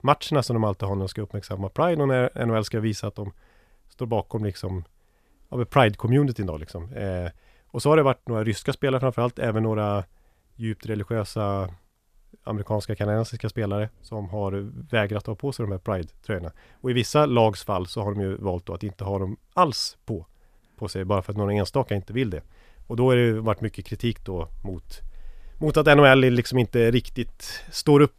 som de alltid har när de ska uppmärksamma Pride och när NHL ska visa att de står bakom liksom, pride community då liksom. eh, Och så har det varit några ryska spelare framförallt. även några djupt religiösa amerikanska, kanadensiska spelare som har vägrat att ha på sig de här pride-tröjorna. Och i vissa lags fall så har de ju valt då att inte ha dem alls på, på sig bara för att någon enstaka inte vill det. Och då har det ju varit mycket kritik då mot, mot att NHL liksom inte riktigt står upp